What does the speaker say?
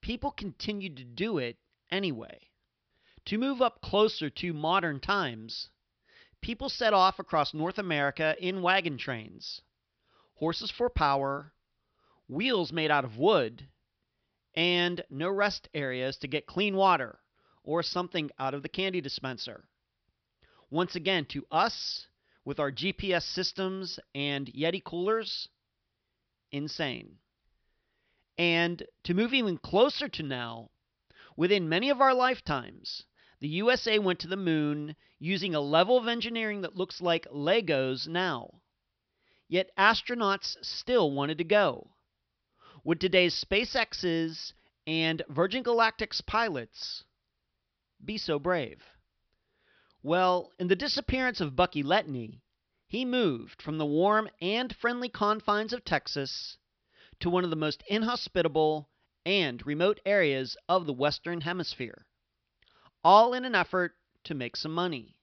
people continued to do it anyway. To move up closer to modern times, people set off across North America in wagon trains, horses for power, wheels made out of wood, and no rest areas to get clean water or something out of the candy dispenser. Once again, to us, With our GPS systems and Yeti coolers? Insane. And to move even closer to now, within many of our lifetimes, the USA went to the moon using a level of engineering that looks like Legos now. Yet astronauts still wanted to go. Would today's SpaceX's and Virgin Galactics' pilots be so brave? Well, in the disappearance of Bucky Letney, he moved from the warm and friendly confines of Texas to one of the most inhospitable and remote areas of the Western Hemisphere, all in an effort to make some money.